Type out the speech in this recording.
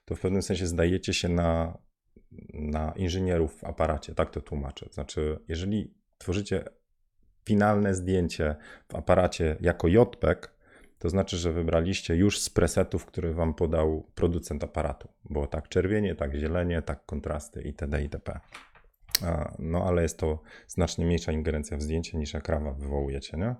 to w pewnym sensie zdajecie się na, na inżynierów w aparacie. Tak to tłumaczę, znaczy, jeżeli tworzycie finalne zdjęcie w aparacie jako JPEG. To znaczy, że wybraliście już z presetów, które wam podał producent aparatu. Bo tak czerwienie, tak zielenie, tak kontrasty itd. itp. No ale jest to znacznie mniejsza ingerencja w zdjęcie niż akraba wywołujecie. Nie?